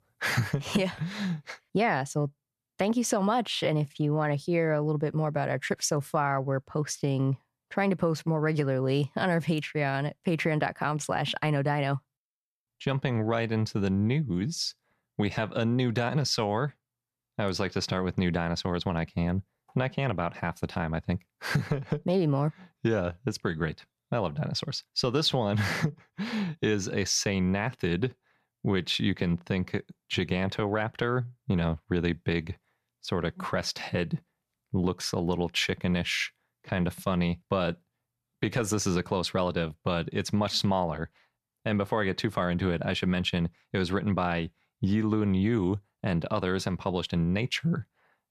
yeah. Yeah. So thank you so much. And if you want to hear a little bit more about our trip so far, we're posting, trying to post more regularly on our Patreon at patreon.com slash inodino. Jumping right into the news we have a new dinosaur i always like to start with new dinosaurs when i can and i can about half the time i think maybe more yeah it's pretty great i love dinosaurs so this one is a saynathid which you can think gigantoraptor you know really big sort of crest head looks a little chickenish kind of funny but because this is a close relative but it's much smaller and before i get too far into it i should mention it was written by Yilun Yu and others, and published in Nature.